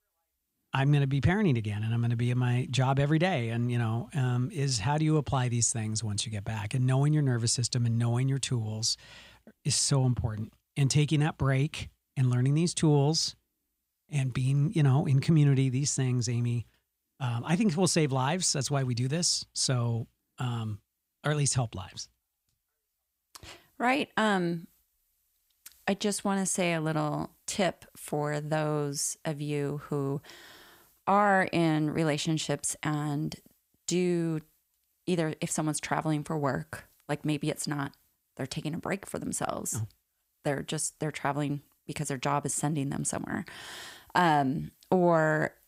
i'm going to be parenting again and i'm going to be at my job every day and you know um, is how do you apply these things once you get back and knowing your nervous system and knowing your tools is so important and taking that break and learning these tools and being you know in community these things amy um, i think we'll save lives that's why we do this so um, or at least help lives right um, i just want to say a little tip for those of you who are in relationships and do either if someone's traveling for work, like maybe it's not they're taking a break for themselves. No. They're just they're traveling because their job is sending them somewhere, um, or